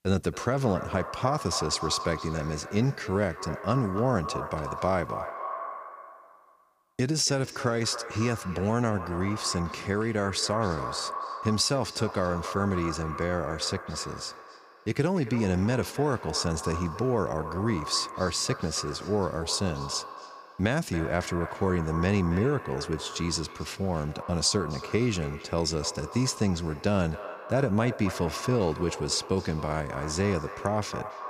And that the prevalent hypothesis respecting them is incorrect and unwarranted by the Bible. It is said of Christ, He hath borne our griefs and carried our sorrows, Himself took our infirmities and bare our sicknesses. It could only be in a metaphorical sense that He bore our griefs, our sicknesses, or our sins. Matthew, after recording the many miracles which Jesus performed on a certain occasion, tells us that these things were done. That it might be fulfilled, which was spoken by Isaiah the prophet,